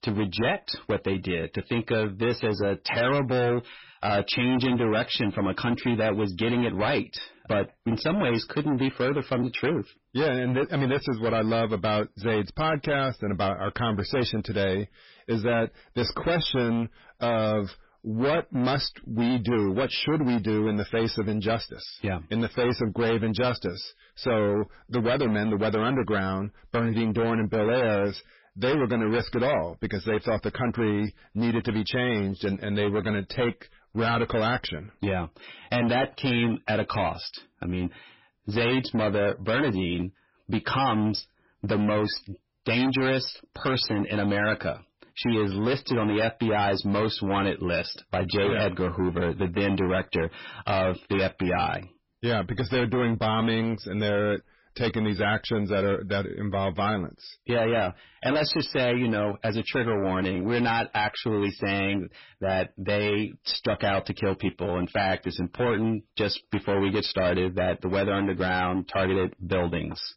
to reject what they did to think of this as a terrible uh, change in direction from a country that was getting it right but in some ways couldn't be further from the truth yeah, and th- I mean, this is what I love about Zaid's podcast and about our conversation today is that this question of what must we do? What should we do in the face of injustice? Yeah. In the face of grave injustice. So, the weathermen, the weather underground, Bernadine Dorn and Bill Ayers, they were going to risk it all because they thought the country needed to be changed and, and they were going to take radical action. Yeah. And that came at a cost. I mean, zayd's mother bernadine becomes the most dangerous person in america she is listed on the fbi's most wanted list by j yeah. edgar hoover the then director of the fbi yeah because they're doing bombings and they're taking these actions that are that involve violence. Yeah, yeah. And let's just say, you know, as a trigger warning, we're not actually saying that they struck out to kill people. In fact, it's important just before we get started that the weather underground targeted buildings.